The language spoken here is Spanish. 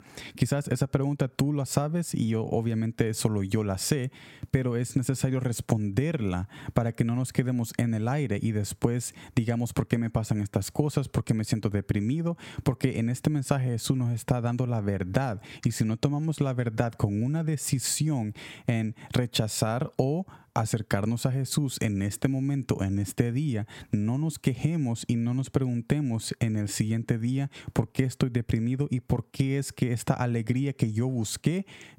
Quizás esa pregunta tú la sabes y yo obviamente solo yo la sé pero es necesario responderla para que no nos quedemos en el aire y después digamos por qué me pasan estas cosas, por qué me siento deprimido, porque en este mensaje Jesús nos está dando la verdad. Y si no tomamos la verdad con una decisión en rechazar o acercarnos a Jesús en este momento, en este día, no nos quejemos y no nos preguntemos en el siguiente día por qué estoy deprimido y por qué es que esta alegría que yo busqué